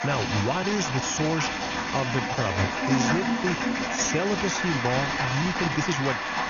Now, what is the source of the problem? Is it the Celibacy law, do you think this is what